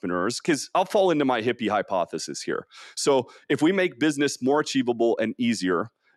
Cause I'll fall into my hippie hypothesis here. So, if we make business more achievable and easier,